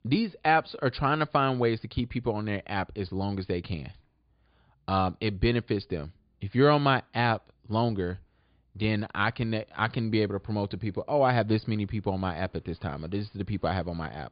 these apps are trying to find ways to keep people on their app as long as they can. Um, it benefits them. If you're on my app longer, then I can I can be able to promote to people. Oh, I have this many people on my app at this time. Or this is the people I have on my app.